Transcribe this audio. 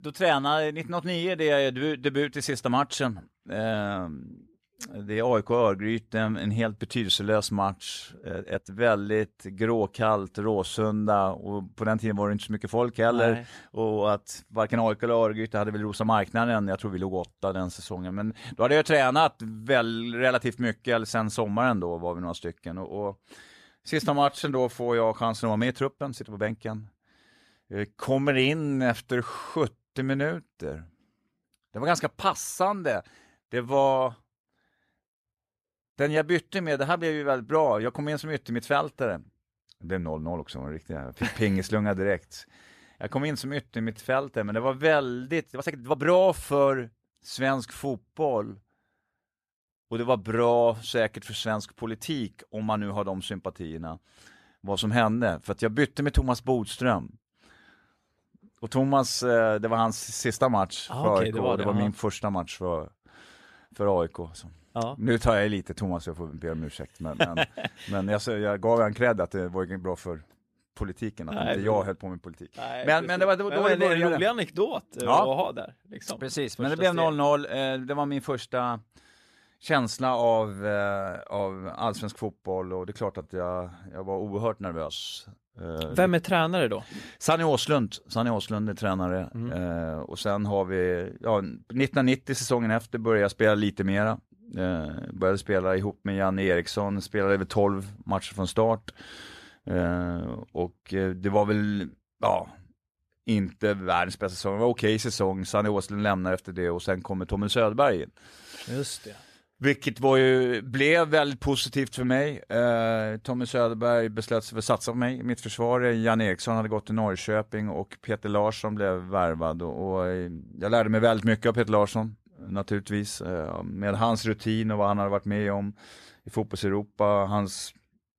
är det debut i sista matchen. Det är AIK-Örgryte, en helt betydelselös match. Ett väldigt gråkallt Råsunda och på den tiden var det inte så mycket folk heller. Nej. Och att varken AIK eller Örgryte hade väl Rosa marknaden. Jag tror vi låg åtta den säsongen. Men då hade jag tränat väl relativt mycket sen sommaren då var vi några stycken. Och, och sista matchen då får jag chansen att vara med i truppen, sitter på bänken. Jag kommer in efter 70 minuter. Det var ganska passande. Det var den jag bytte med, det här blev ju väldigt bra, jag kom in som yttermittfältare. Det är 0-0 också, jag fick pingislunga direkt. Jag kom in som yttermittfältare, men det var väldigt, det var säkert det var bra för svensk fotboll och det var bra säkert för svensk politik, om man nu har de sympatierna, vad som hände. För att jag bytte med Thomas Bodström. Och Thomas, det var hans sista match ah, för okay, AIK, det var, det, det var min första match för, för AIK. Så. Ja. Nu tar jag lite Thomas, jag får be om ursäkt. Men, men, men jag, så, jag gav en krädd att det var bra för politiken, att Nej, inte bra. jag höll på med politik. Nej, men men, det, var, då, men då var det, det var en rolig anekdot ja. att ha där. Liksom. Precis, men det sten. blev 0-0. Det var min första känsla av, av allsvensk fotboll och det är klart att jag, jag var oerhört nervös. Vem är tränare då? Sanny Åslund. Åslund är tränare. Mm. Och sen har vi, ja, 1990, säsongen efter, började jag spela lite mera. Uh, började spela ihop med Jan Eriksson, spelade över 12 matcher från start. Uh, och uh, det var väl, ja, uh, inte världens bästa säsong, det var okej okay säsong. Sanny Åsling lämnar efter det och sen kommer Thomas Söderberg in. Vilket var ju, blev väldigt positivt för mig. Uh, Thomas Söderberg beslöt sig för att satsa på mig mitt försvar. Jan Eriksson hade gått till Norrköping och Peter Larsson blev värvad. Och, och, uh, jag lärde mig väldigt mycket av Peter Larsson. Naturligtvis, med hans rutin och vad han har varit med om i Europa Hans